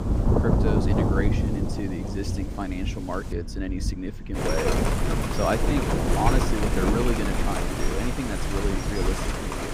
crypto's integration into the existing financial markets in any significant way so i think honestly what they're really gonna try and do anything that's really realistically gonna